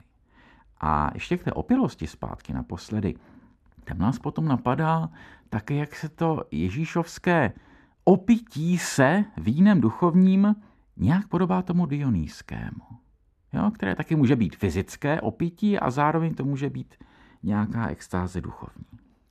A ještě k té opilosti zpátky naposledy. Tam nás potom napadá, tak jak se to ježíšovské opití se vínem duchovním nějak podobá tomu dionýskému. Které taky může být fyzické, opití a zároveň to může být nějaká extáze duchovní.